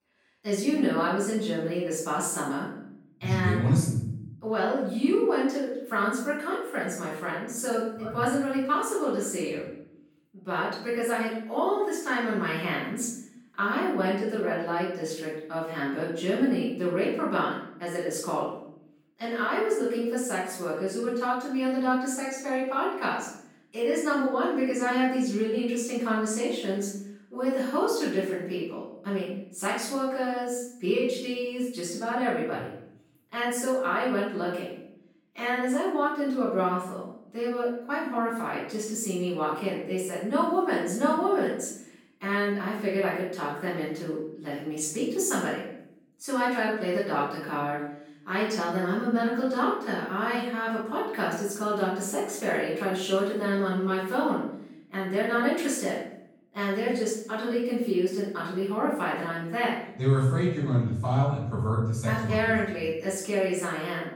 As you know, I was in Germany this past summer, and you didn't want to see. well, you went to France for a conference, my friend, so Why? it wasn't really possible to see you. But because I had all this time on my hands, I went to the red light district of Hamburg, Germany, the Raperbahn, as it is called, and I was looking for sex workers who would talk to me on the Doctor Sex Fairy podcast. It is number one because I have these really interesting conversations with a host of different people i mean sex workers phds just about everybody and so i went looking and as i walked into a brothel they were quite horrified just to see me walk in they said no women's no women's and i figured i could talk them into letting me speak to somebody so i try to play the doctor card i tell them i'm a medical doctor i have a podcast it's called dr sex fairy i try to show it to them on my phone and they're not interested and they're just utterly confused and utterly horrified that I'm there. They were afraid you're going to defile and pervert the sex Apparently, workers. as scary as I am,